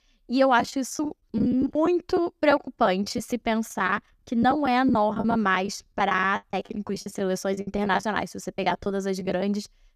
E eu acho isso muito preocupante, se pensar que não é a norma mais para técnicos de seleções internacionais. Se você pegar todas as grandes